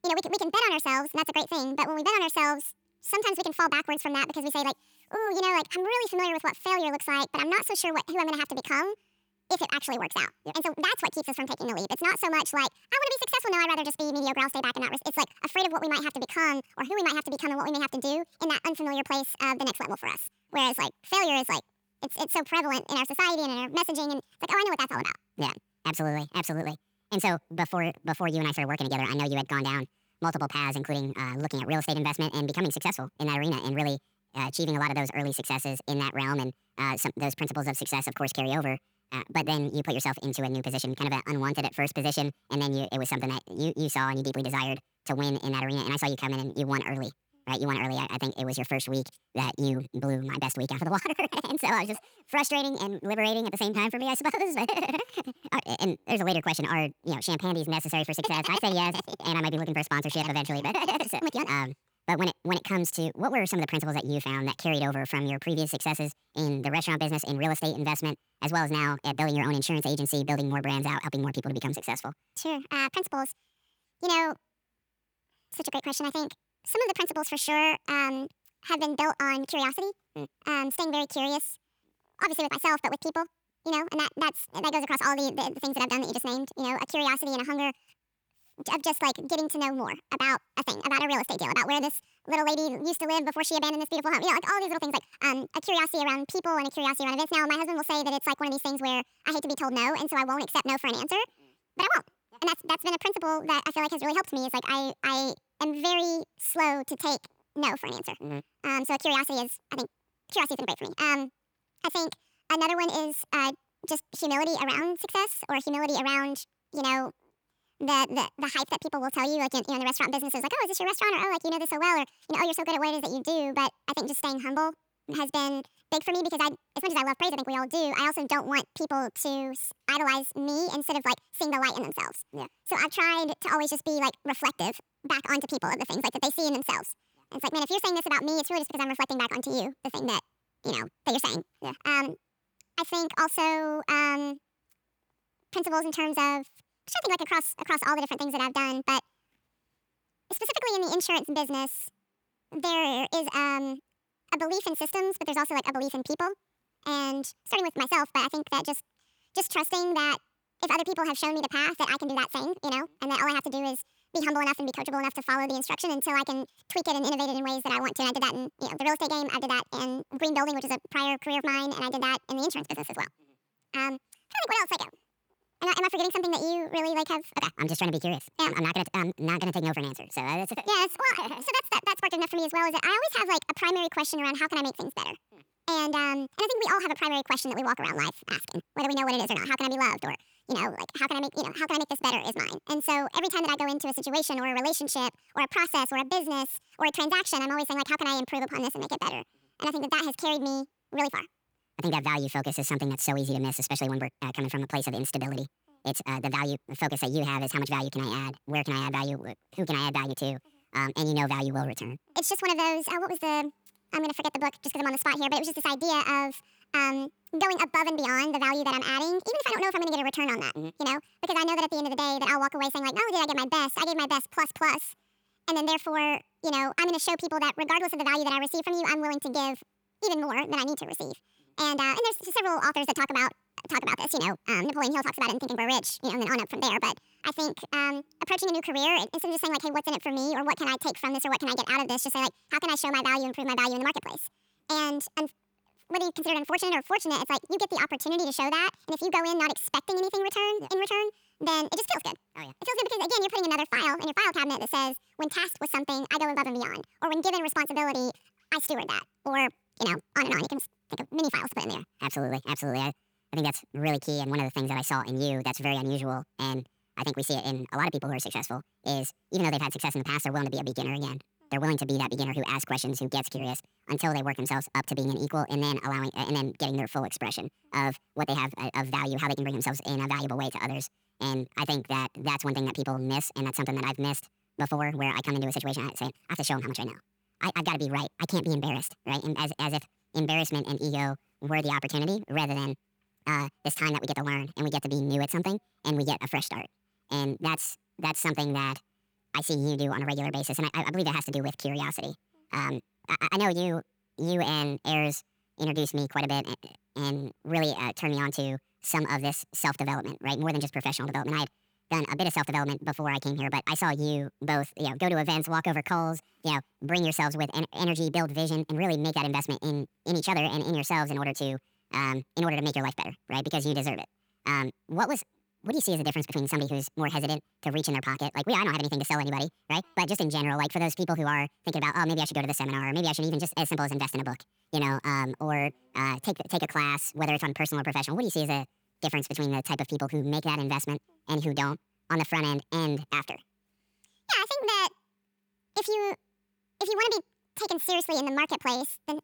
you know we can we can bet on ourselves and that's a great thing but when we bet on ourselves Sometimes we can fall backwards from that because we say, like, ooh, you know, like I'm really familiar with what failure looks like, but I'm not so sure what who I'm gonna have to become if it actually works out. Yep. And so that's what keeps us from taking the leap. It's not so much like, I wanna be successful. No, I'd rather just be mediocre. I'll stay back and not risk it's like afraid of what we might have to become or who we might have to become and what we may have to do in that unfamiliar place of the next level for us. Whereas like Failure is like, it's it's so prevalent in our society and in our messaging, and it's like, oh, I know what that's all about. Yeah, absolutely, absolutely. And so before before you and I started working together, I know you had gone down multiple paths, including uh, looking at real estate investment and becoming successful in that arena, and really uh, achieving a lot of those early successes in that realm. And uh, some those principles of success, of course, carry over. Uh, but then you put yourself into a new position, kind of an unwanted at first position. And then you it was something that you, you saw and you deeply desired to win in that arena. And I saw you come in and you won early, right? You won early. I, I think it was your first week that you blew my best week out of the water. and so I was just frustrating and liberating at the same time for me, I suppose. right, and there's a later question. Are, you know, champagne is necessary for success. I say yes, yeah. and I might be looking for a sponsorship Definitely eventually. Yes. But yeah. so, I'm with you on that. Um, but when it when it comes to what were some of the principles that you found that carried over from your previous successes in the restaurant business, in real estate investment, as well as now at building your own insurance agency, building more brands out, helping more people to become successful. Sure, uh, principles. You know. Such a great question. I think some of the principles, for sure, um, have been built on curiosity, mm. um, staying very curious. Obviously, with myself, but with people, you know, and that that's that goes across all the, the the things that I've done that you just named. You know, a curiosity and a hunger of just like getting to know more about a thing, about a real estate deal, about where this. Little lady used to live before she abandoned this beautiful home. You know, like all of these little things, like um, a curiosity around people and a curiosity around events. Now, my husband will say that it's like one of these things where I hate to be told no, and so I won't accept no for an answer. But I won't, yeah. and that's that's been a principle that I feel like has really helped me. Is like I I am very slow to take no for an answer. Mm-hmm. Um, so a curiosity is, I think. Curiosity has been great for me. Um, I think another one is uh, just humility around success or humility around, you know, the the the hype that people will tell you. Like, you know, you know, in the restaurant business, it was like, oh, is this your restaurant? Or, oh, like, you know, this so well. Or, you know, oh, you're so good at what it is that you do. But I think just staying humble has been big for me because I, as much as I love praise, I think we all do, I also don't want people to idolize me instead of like seeing the light in themselves. Yeah. So I've tried to always just be like reflective back onto people of the things like that they see in themselves. Yeah. And It's like, man, if you're saying this about me, it's really just because I'm reflecting back onto you the thing that you know that you're saying. Yeah. Um I think also um Principles in terms of I'm trying to think like across across all the different things that I've done, but specifically in the insurance business, there is um, a belief in systems, but there's also like a belief in people. And starting with myself, but I think that just just trusting that if other people have shown me the path, that I can do that thing, you know and that all i have to do is be humble enough and be coachable enough to follow the instruction until i can tweak it and innovate it in ways that i want to and i did that in you know the real estate game i did that in green building which is a prior career of mine and i did that in the insurance business as well mm-hmm. um, i'm trying to think what else like and am I, am I forgetting something that you really like? Have okay. I'm just trying to be curious. Yeah. I'm, I'm not gonna. T- I'm not gonna take no for an answer. So uh, that's. yeah, that's Well. So that's that. That sparked it enough for me as well. Is that I always have like a primary question around how can I make things better, and um, and I think we all have a primary question that we walk around life asking, whether we know what it is or not. How can I be loved? Or you know like how can i make you know how can i make this better is mine and so every time that i go into a situation or a relationship or a process or a business or a transaction i'm always saying like how can i improve upon this and make it better and i think that that has carried me really far i think that value focus is something that's so easy to miss especially when we're uh, coming from a place of instability it's uh, the value focus that you have is how much value can i add where can I add value? Who can I add value to? Um, and you know, value will return. It's just one of those. Uh, what was the? I'm gonna forget the book just because I'm on the spot here. But it was just this idea of um, going above and beyond the value that I'm adding, even if I don't know if I'm gonna get a return on that. Mm-hmm. You know, because I know that at the end of the day, that I'll walk away saying like, not only did I get my best, I gave my best plus plus, and then therefore. You know, I'm going to show people that regardless of the value that I receive from you, I'm willing to give even more than I need to receive. And uh, and there's several authors that talk about talk about this. You know, um, Napoleon Hill talks about it in Thinking We're Rich. You know, and then on up from there. But I think um, approaching a new career it, instead of just saying like, Hey, what's in it for me, or what can I take from this, or what can I get out of this, just say like, How can I show my value, improve my value in the marketplace? And un- whether you consider it unfortunate or fortunate, it's like you get the opportunity to show that. And if you go in not expecting anything return yeah. in return, then it just feels good. Oh yeah, it feels good because again, you're putting another file in your file cabinet that says, "When tasked with something, I go above and beyond." Or when given responsibility, I steward that. Or you know, on and on. You can think of many files to put in there. Absolutely. Absolutely. I, I think that's really key. And one of the things that I saw in you that's very unusual. And I think we see it in a lot of people who are successful is even though they've had success in the past, they're willing to be a beginner again. Mm-hmm. They're willing to be that beginner who asks questions, who gets curious until they work themselves up to being an equal and then allowing uh, and then getting their full expression mm-hmm. of what they have a, of value, how they can bring themselves in a valuable way to others. And I think that that's one thing that people miss. And that's something that I've missed before where I come into a situation I saying, I have to show them how much I know. I, I've got to be right. I can't be embarrassed, right? And as, as if embarrassment and ego were the opportunity rather than uh, this time that we get to learn and we get to be new at something, and we get a fresh start, and that's that's something that I see you do on a regular basis, and I, I believe it has to do with curiosity. Mm-hmm. Um, I, I know you you and airs introduced me quite a bit and, and really uh, turned me on to some of this self development, right? More than just professional development. I had done a bit of self-development before I came here, but I saw you both, you know, go to events, walk over coals, you know, bring yourselves with en- energy, build vision, and really make that investment in, in each other and in yourselves in order to, um, in order to make your life better, right? Because you deserve it. Um, what was, what do you see as the difference between somebody who's more hesitant to reach in their pocket? Like we, I don't have anything to sell anybody, Right? right, but just in general, like for those people who are thinking about, oh, maybe I should go to the seminar, or maybe I should even just as simple as invest in a book, you know, um, or uh, take take a class, whether it's on personal or professional. What do you see as a difference between the type of people who make that investment mm-hmm. and who don't on the front end and after? Yeah, I think that if you if you want to be taken seriously in the marketplace then